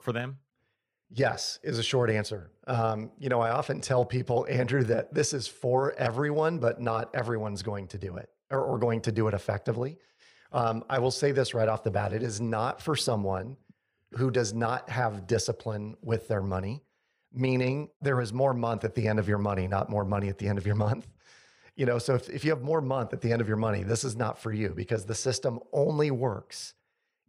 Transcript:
for them? Yes, is a short answer. Um, You know, I often tell people, Andrew, that this is for everyone, but not everyone's going to do it or or going to do it effectively. Um, I will say this right off the bat it is not for someone who does not have discipline with their money, meaning there is more month at the end of your money, not more money at the end of your month. You know, so if, if you have more month at the end of your money, this is not for you because the system only works